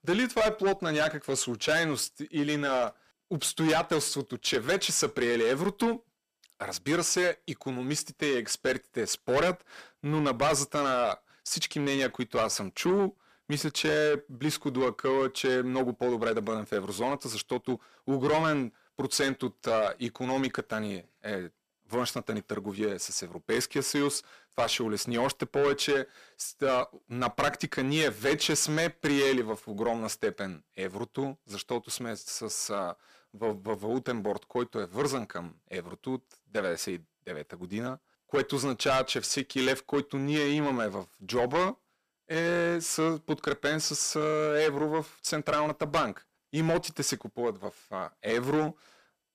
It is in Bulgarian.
Дали това е плод на някаква случайност или на обстоятелството, че вече са приели еврото, разбира се, економистите и експертите спорят, но на базата на всички мнения, които аз съм чул, мисля, че е близко до акъла, че е много по-добре да бъдем в еврозоната, защото огромен процент от а, економиката ни е външната ни търговия е с Европейския съюз. Това ще улесни още повече. На практика ние вече сме приели в огромна степен еврото, защото сме с а, в, в валутен борт, който е вързан към еврото от 99-та година, което означава, че всеки лев, който ние имаме в джоба, е с, подкрепен с а, евро в Централната банка. Имотите се купуват в а, евро,